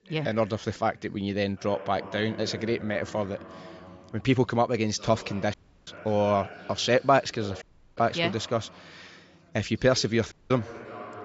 yeah. in order for the fact that when you then drop back down, it's a great metaphor that when people come up against tough conditions or, or setbacks because there's setbacks yeah. we'll discuss if you persevere through them